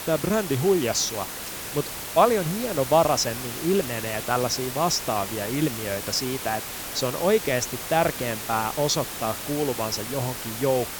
Tämä brändi huijassua. Mutta Paljon hieno varasemmin ilmenee tällaisia vastaavia ilmiöitä siitä, että se on oikeasti tärkeämpää osoittaa kuuluvansa johonkin